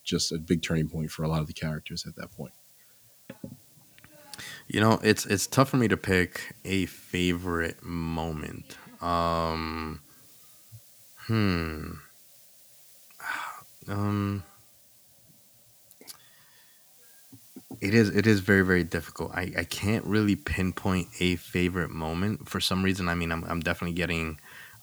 just a big turning point for a lot of the characters at that point. You know, it's it's tough for me to pick a favorite moment. Um Hmm. Um. It is. It is very, very difficult. I, I. can't really pinpoint a favorite moment. For some reason, I mean, I'm, I'm. definitely getting